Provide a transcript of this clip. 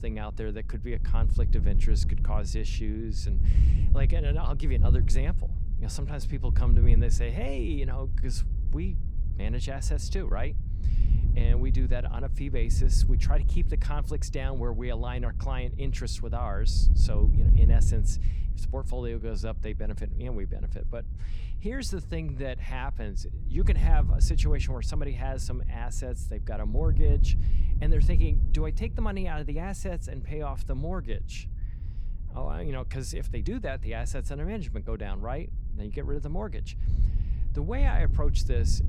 out there that could be a conflict of interest could cause issues and like and I'll give you another example you know sometimes people come to me and they say hey you know cuz we manage assets too right and we do that on a fee basis we try to keep the conflicts down where we align our client interests with ours so you know in essence if the portfolio goes up they benefit and we benefit but here's the thing that happens you can have a situation where somebody has some assets they've got a mortgage and they're thinking do i take the money out of the assets and pay off the mortgage oh, you know because if they do that the assets under management go down right then you get rid of the mortgage the way I approach this